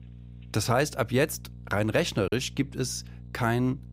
Das heißt, ab jetzt, rein rechnerisch, gibt es keinen